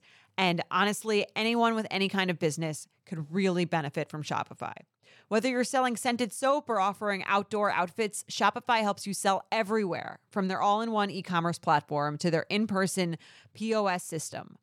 and honestly, anyone with any kind of business could really benefit from Shopify. Whether you're selling scented soap or offering outdoor outfits, Shopify helps you sell everywhere, from their all-in-one e-commerce platform to their in-person POS system.